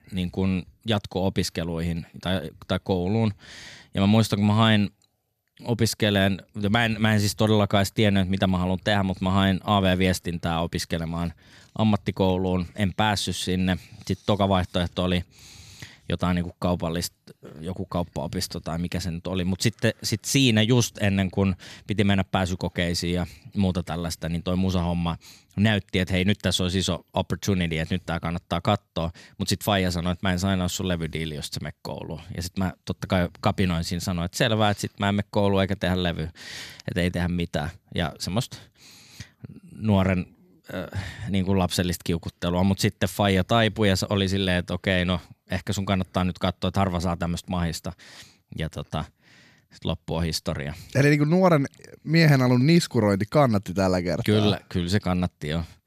niin kuin jatko-opiskeluihin tai, tai kouluun. Ja mä muistan, kun mä hain opiskeleen, mä en, mä en siis todellakaan edes tiennyt, mitä mä haluan tehdä, mutta mä hain AV-viestintää opiskelemaan ammattikouluun. En päässyt sinne, sitten toka vaihtoehto oli jotain niinku kaupallista, joku kauppaopisto tai mikä se nyt oli. Mutta sitten sit siinä just ennen kuin piti mennä pääsykokeisiin ja muuta tällaista, niin toi musahomma näytti, että hei nyt tässä olisi iso opportunity, että nyt tämä kannattaa katsoa. Mutta sitten Faija sanoi, että mä en saa aina sun levydiili, jos se me kouluun. Ja sitten mä totta kai kapinoin siinä sanoin, että selvää, että sit mä en mene kouluun eikä tehdä levyä, että ei tehdä mitään. Ja semmoista nuoren niin kuin lapsellista kiukuttelua, mutta sitten faija taipui ja se oli silleen, että okei, no ehkä sun kannattaa nyt katsoa, että harva saa tämmöistä mahista ja tota, sitten loppuu historia. Eli niin kuin nuoren miehen alun niskurointi kannatti tällä kertaa? Kyllä, kyllä se kannatti jo.